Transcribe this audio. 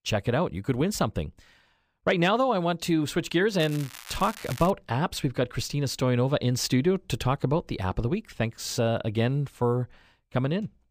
check it out. You could win something. Right now, though, I want to switch gears and talk about apps. We've got Christina Stoyanova in studio to talk about the app of the week. Thanks uh, again for coming in.